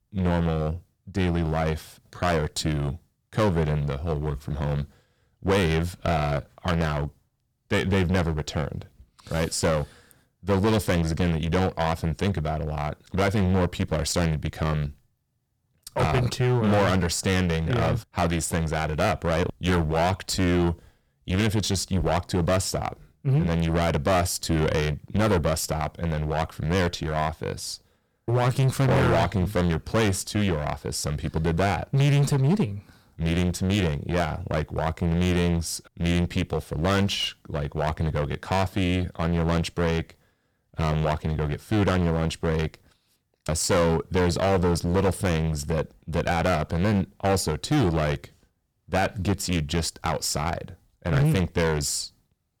normal daily life prior to COVID and the whole work from home wave uh are now, they, they've never returned. Right. So the little things, again, that you don't often think about a lot, but I think more people are starting to become uh, open to um, more understanding yeah. of how these things added up, right? Your walk to, even if it's just you walk to a bus stop, mm-hmm. and then you ride a bus to a, another bus stop, and then walk from there to your office, walking from or your, walking from your place to your office. Some people did that. Meeting to meeting, meeting to meeting. Yeah, like walking to meetings, meeting people for lunch, like walking to go get coffee on your lunch break, um, walking to go get food on your lunch break. Uh, so there is all those little things that that add up, and then also too, like that gets you just outside and mm-hmm. i think there's